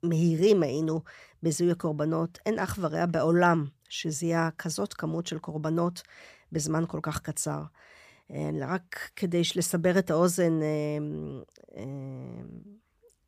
מהירים היינו בזיהוי הקורבנות. אין אח ורע בעולם שזיהה כזאת כמות של קורבנות בזמן כל כך קצר. רק כדי לסבר את האוזן,